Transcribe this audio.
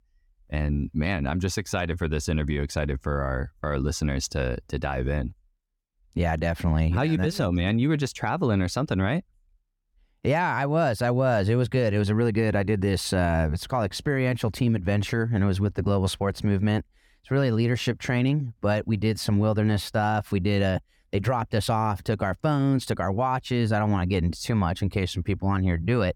and man, I'm just excited for this interview. Excited for our our listeners to to dive in. Yeah, definitely. How yeah, you been so, man? You were just traveling or something, right? Yeah, I was. I was. It was good. It was a really good. I did this. Uh, it's called experiential team adventure, and it was with the Global Sports Movement. It's really a leadership training, but we did some wilderness stuff. We did a. They dropped us off, took our phones, took our watches. I don't want to get into too much in case some people on here do it.